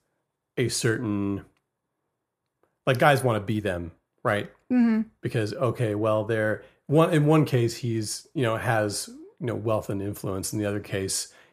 a certain like guys want to be them, right? Mm-hmm. Because okay, well they're one in one case he's you know has you know wealth and influence in the other case